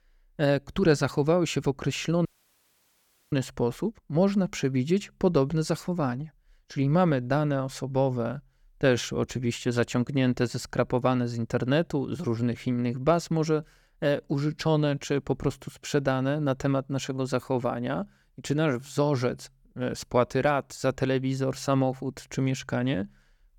które zachowały się w określony sposób, można przewidzieć podobne zachowanie. Czyli mamy dane osobowe, też oczywiście, zaciągnięte, skrapowane z internetu, z różnych innych baz, może e, użyczone, czy po prostu sprzedane na temat naszego zachowania. I czy nasz wzorzec e, spłaty rat za telewizor, samochód, czy mieszkanie